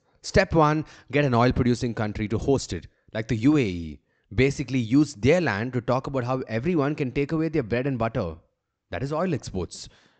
Step one get an oil producing country to host it, like the UAE. Basically, use their land to talk about how everyone can take away their bread and butter. That is oil exports.